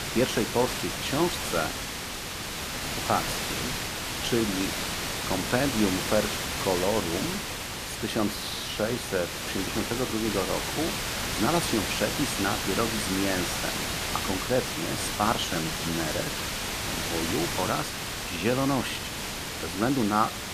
W pierwszej polskiej książce kucharskiej, czyli Compendium Fair Colorum z 1682 roku znalazł się przepis na pierogi z mięsem, a konkretnie z farszem z nerek, łoju oraz zieloności. Bez względu na